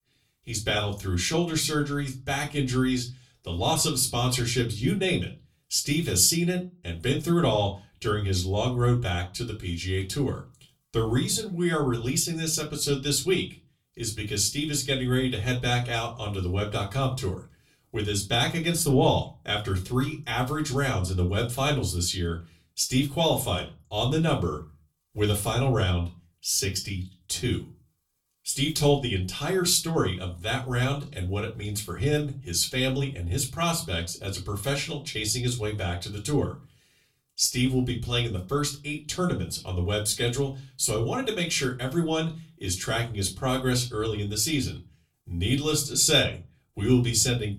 He's battled through shoulder surgeries, back injuries, the loss of sponsorships you name it. Steve has seen it and been through it all during his long road back to the PGA Tour. The reason we are releasing this episode this week is because Steve is getting ready to head back out onto the web.com tour. With his back against the wall, after three average rounds in the web finals this year, Steve qualified on the number with a final round 62. Steve told the entire story of that round and what it means for him, his family, and his prospects as a professional chasing his way back to the tour. Steve will be playing in the first eight tournaments on the web schedule, so I wanted to make sure everyone is tracking his progress early in the season. Needless to say, we will be sending